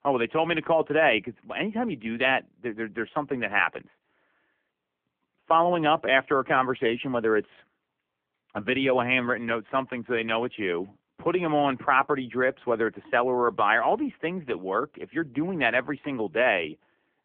oh, well, they told me to call today, because anytime you do that, there, there, there's something that happens. Following up after a conversation, whether it's a video, a handwritten note, something, so they know it's you putting them on property drips whether it's a seller or a buyer all these things that work if you're doing that every single day